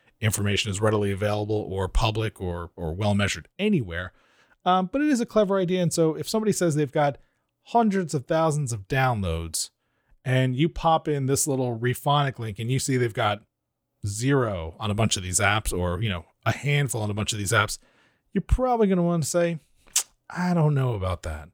information is readily available or public or or well measured anywhere um, but it is a clever idea and so if somebody says they've got hundreds of thousands of downloads and you pop in this little refonic link and you see they've got zero on a bunch of these apps or you know a handful on a bunch of these apps you're probably going to want to say i don't know about that